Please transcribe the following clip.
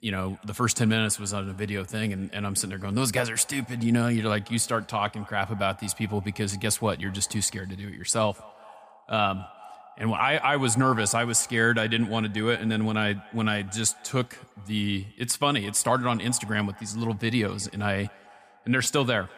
you know, the first 10 minutes was on a video thing. And, and I'm sitting there going, those guys are stupid. You know, you're like, you start talking crap about these people because guess what? You're just too scared to do it yourself. Um, and I, I was nervous. I was scared. I didn't want to do it. And then when I, when I just took the, it's funny, it started on Instagram with these little videos and I, and they're still there.